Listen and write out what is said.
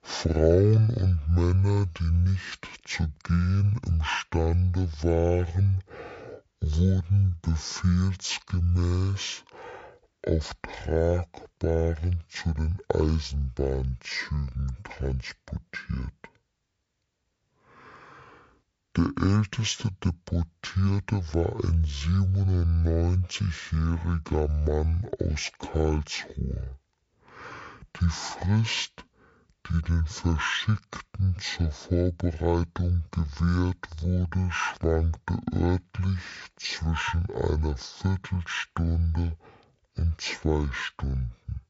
Frauen und Männer, die nicht zu gehen imstande waren, wurden befehlsgemäß auf Tragbaren zu den Eisenbahnzügen transportiert. Der älteste Deportierte war ein 97-jähriger Mann aus Karlsruhe. Die Frist, die den Verschickten zur Vorbereitung gewährt wurde, schwankte örtlich zwischen einer Viertelstunde und zwei Stunden.